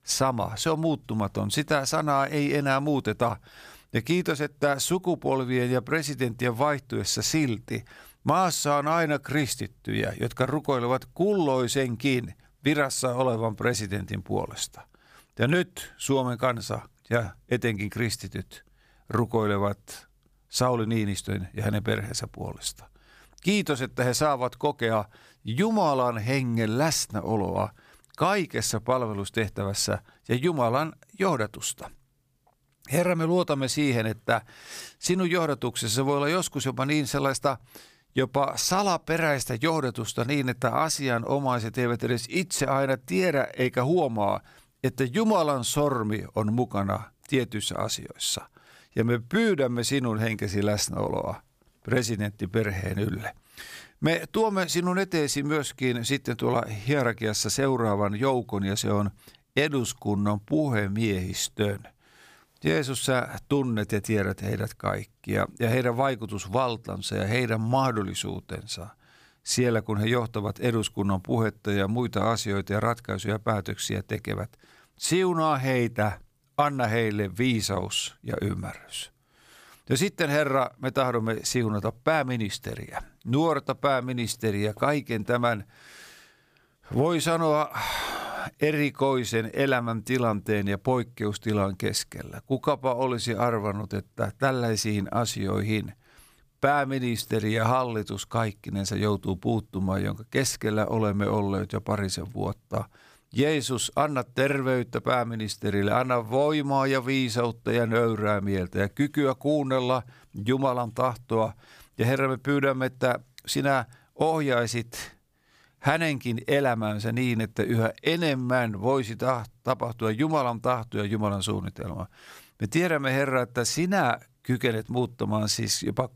sama. Se on muuttumaton. Sitä sanaa ei enää muuteta. Ja kiitos, että sukupolvien ja presidenttien vaihtuessa silti maassa on aina kristittyjä, jotka rukoilevat kulloisenkin virassa olevan presidentin puolesta. Ja nyt Suomen kansa ja etenkin kristityt rukoilevat Sauli Niinistön ja hänen perheensä puolesta. Kiitos, että he saavat kokea Jumalan hengen läsnäoloa kaikessa palvelustehtävässä ja Jumalan johdatusta. Herra, me luotamme siihen, että sinun johdotuksessa voi olla joskus jopa niin sellaista jopa salaperäistä johdotusta niin, että asianomaiset eivät edes itse aina tiedä eikä huomaa, että Jumalan sormi on mukana tietyissä asioissa. Ja me pyydämme sinun henkesi läsnäoloa presidenttiperheen ylle. Me tuomme sinun eteesi myöskin sitten tuolla hierarkiassa seuraavan joukon ja se on eduskunnan puhemiehistöön. Jeesus, sä tunnet ja tiedät heidät kaikkia ja heidän vaikutusvaltansa ja heidän mahdollisuutensa siellä, kun he johtavat eduskunnan puhetta ja muita asioita ja ratkaisuja ja päätöksiä tekevät. Siunaa heitä, anna heille viisaus ja ymmärrys. Ja sitten, Herra, me tahdomme siunata pääministeriä, nuorta pääministeriä, kaiken tämän, voi sanoa erikoisen elämäntilanteen ja poikkeustilan keskellä. Kukapa olisi arvannut, että tällaisiin asioihin pääministeri ja hallitus kaikkinensa joutuu puuttumaan, jonka keskellä olemme olleet jo parisen vuotta. Jeesus, anna terveyttä pääministerille, anna voimaa ja viisautta ja nöyrää mieltä ja kykyä kuunnella Jumalan tahtoa. Ja Herra, me pyydämme, että sinä ohjaisit hänenkin elämäänsä niin, että yhä enemmän voisi taht- tapahtua Jumalan tahto ja Jumalan suunnitelma. Me tiedämme, Herra, että sinä kykenet muuttamaan siis jopa